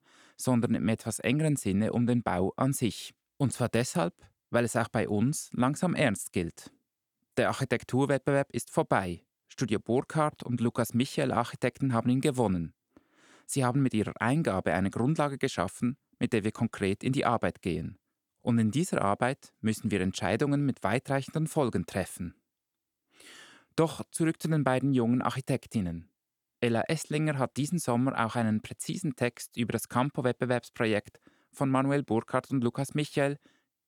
sondern im etwas engeren Sinne um den Bau an sich. Und zwar deshalb, weil es auch bei uns langsam ernst gilt. Der Architekturwettbewerb ist vorbei. Studio Burkhardt und Lukas Michael, Architekten, haben ihn gewonnen. Sie haben mit ihrer Eingabe eine Grundlage geschaffen, mit der wir konkret in die Arbeit gehen. Und in dieser Arbeit müssen wir Entscheidungen mit weitreichenden Folgen treffen. Doch zurück zu den beiden jungen Architektinnen. Ella Esslinger hat diesen Sommer auch einen präzisen Text über das Campo-Wettbewerbsprojekt von Manuel Burkhardt und Lukas Michel